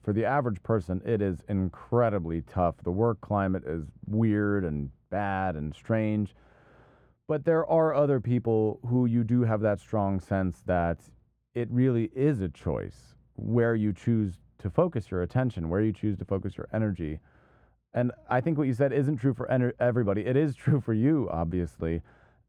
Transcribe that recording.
For the average person, it is incredibly tough. The work climate is weird and bad and strange. But there are other people who you do have that strong sense that it really is a choice where you choose to focus your attention, where you choose to focus your energy and i think what you said isn't true for en- everybody it is true for you obviously